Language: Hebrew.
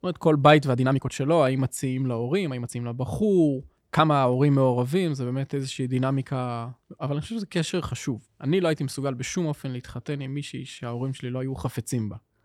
אומרת, כל בית והדינמיקות שלו, האם מציעים להורים, האם מציעים לבחור, כמה ההורים מעורבים, זה באמת איזושהי דינמיקה, אבל אני חושב שזה קשר חשוב. אני לא הייתי מסוגל בשום אופן להתחתן עם מישהי שההורים שלי לא היו חפצים בה.